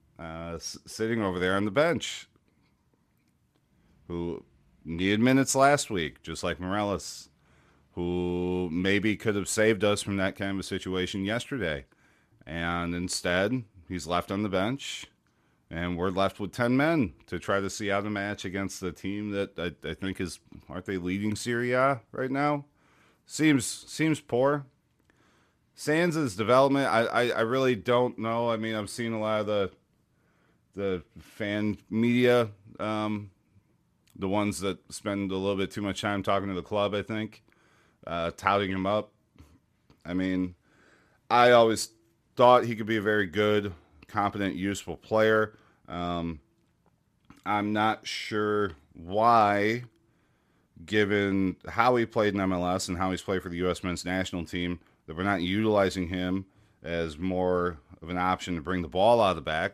sitting over there on the bench, who needed minutes last week, just like Morales, who maybe could have saved us from that kind of a situation yesterday. And instead, he's left on the bench, and we're left with ten men to try to see out the match against the team that I, I think is aren't they leading Syria right now? Seems seems poor. Sans development, I, I, I really don't know. I mean, I've seen a lot of the the fan media, um, the ones that spend a little bit too much time talking to the club. I think uh, touting him up. I mean, I always. Thought he could be a very good, competent, useful player. Um, I'm not sure why, given how he played in MLS and how he's played for the U.S. men's national team, that we're not utilizing him as more of an option to bring the ball out of the back.